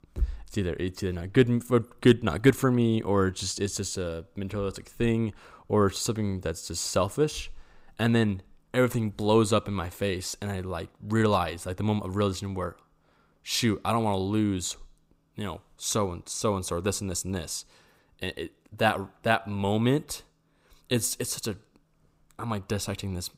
it's either it's either not good for, good not good for me or just it's just a mentalistic thing or something that's just selfish, and then everything blows up in my face and I like realize like the moment of realization where, shoot, I don't want to lose, you know, so and so and so, or this and this and this, and it that that moment, it's it's such a I'm like dissecting this